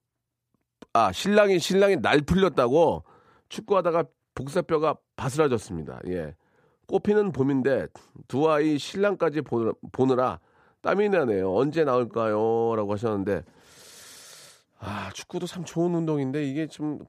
아, 신랑이 신랑이 날 불렸다고 축구하다가 복사뼈가 바스라졌습니다 예. 꽃피는 봄인데 두 아이 신랑까지 보느라 땀이 나네요. 언제 나올까요?라고 하셨는데 아 축구도 참 좋은 운동인데 이게 좀